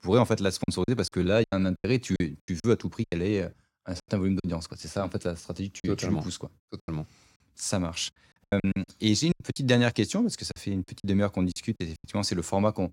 en fait la sponsoriser parce que là, il y a un intérêt. Tu, tu veux à tout prix qu'elle ait un certain volume d'audience. Quoi. C'est ça, en fait, la stratégie que Tu es, tu le pousses. Quoi. Totalement. Ça marche. Euh, et j'ai une petite dernière question parce que ça fait une petite demi-heure qu'on discute et effectivement, c'est le format qu'on,